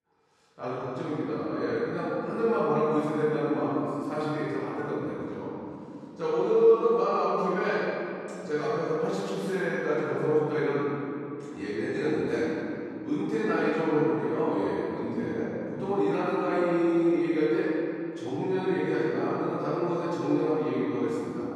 아주 걱정입니다 예 그냥 하늘만 바라보고 있어야 된다는 마음, 사실이 참 안타깝네요 그죠 자 오늘은 말 나온 김에 제가 앞에서 87세까지 방사고 싶다 이런 얘기를 해드렸는데 은퇴 나이 좀 한번 해볼게요. 예, 은퇴. 보통은 일하는 나이 얘기할 때 정년을 얘기하지만 우리는 다른 것에정년함이 얘기해보도록 하겠습니다.